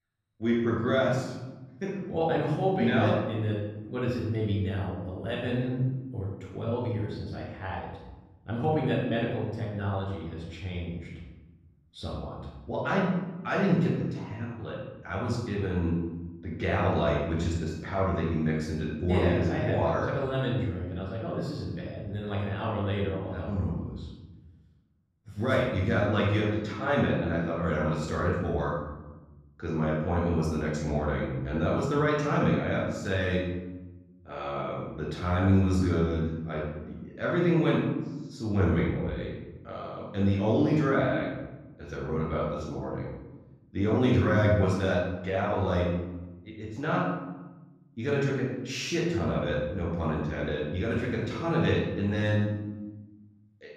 We've progressed. well, I'm hoping now. that in the what is it, maybe now eleven or twelve years since I had it i'm hoping that medical technology has changed somewhat. well, i I didn't get the tablet. i was given the gavalite, which is this powder that you mix into four yeah, liters I of had water. it's like a lemon drink, and i was like, oh, this isn't bad. and then like an hour later, all hell that broke loose. right, you got, like, you have to time it, and i thought, all right, i'm going to start at four, because my appointment was the next morning, and that was the right timing. i have to say, uh, the timing was good. I everything went. Swimmingly, um and the only drag, as I wrote about this morning, the only drag was that gavelite it, it's not you gotta drink a shit ton of it, no pun intended. you got to drink a ton of it, and then